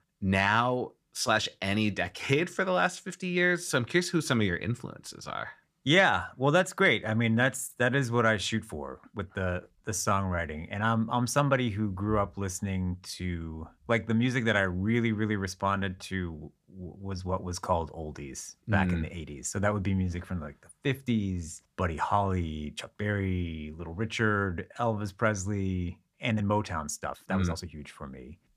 now slash any decade for the last 50 years so i'm curious who some of your influences are yeah, well that's great. I mean, that's that is what I shoot for with the the songwriting. And I'm I'm somebody who grew up listening to like the music that I really really responded to w- was what was called oldies back mm. in the 80s. So that would be music from like the 50s, Buddy Holly, Chuck Berry, Little Richard, Elvis Presley, and then Motown stuff. That mm. was also huge for me.